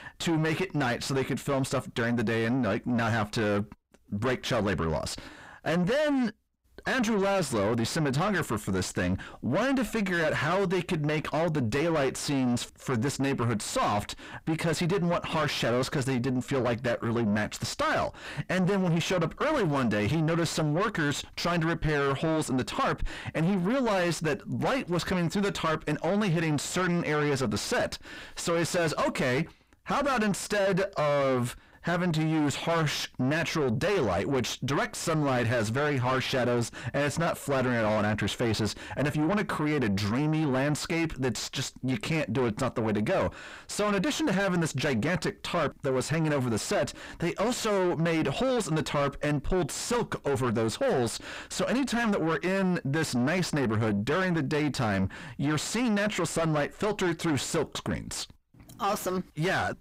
to make it night so they could film stuff during the day and like not have to break child labor laws and then Andrew Laszlo, the cinematographer for this thing, wanted to figure out how they could make all the daylight scenes for this neighborhood soft because he didn't want harsh shadows because they didn't feel like that really matched the style. And then when he showed up early one day, he noticed some workers trying to repair holes in the tarp and he realized that light was coming through the tarp and only hitting certain areas of the set. So he says, okay, how about instead of. Having to use harsh natural daylight, which direct sunlight has very harsh shadows and it's not flattering at all in actors' faces. And if you want to create a dreamy landscape, that's just, you can't do it, it's not the way to go. So, in addition to having this gigantic tarp that was hanging over the set, they also made holes in the tarp and pulled silk over those holes. So, anytime that we're in this nice neighborhood during the daytime, you're seeing natural sunlight filtered through silk screens. Awesome. Yeah,